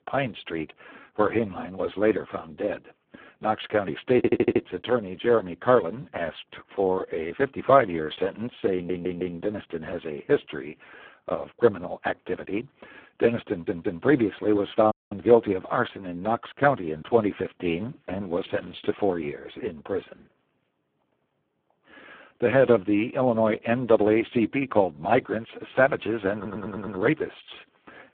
Pine Street, where Heinlein was later found dead. Knox County State's Attorney Jeremy Carlin asked for a 55-year sentence, saying Denniston has a history of criminal activity. Denniston previously was found guilty of arson in Knox County in 2015 and was sentenced to four years in prison. The head of the Illinois NAACP called migrants savages and rapists.